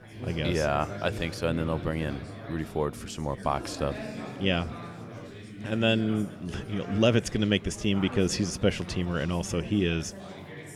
I guess. Yeah, I think so and then they'll bring in Rudy Ford for some more box stuff. Yeah. And then you know Levitt's going to make this team because he's a special teamer and also he is